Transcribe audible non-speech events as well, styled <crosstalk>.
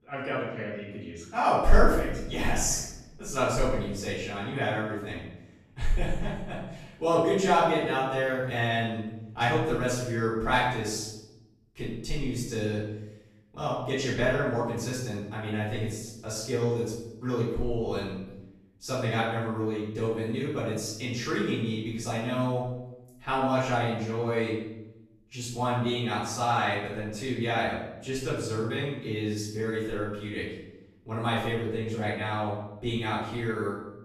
I've got a pair that you could use. Oh, perfect. Yes. That's what I was hoping you'd say, Sean. You have everything. <laughs> well, good job getting out there. And I hope the rest of your practice continues to well get you better and more consistent. I mean, I think it's a skill that's really cool and something I've never really dove into, but it's intriguing me because I know how much I enjoy just one being outside but then two yeah just observing is very therapeutic one of my favorite things right now being out here